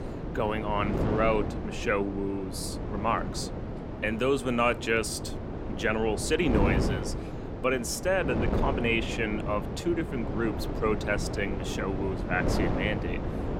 going on throughout Michelle Wu's remarks. And those were not just general city noises. But instead, the combination of two different groups protesting Michelle Wu's vaccine mandate.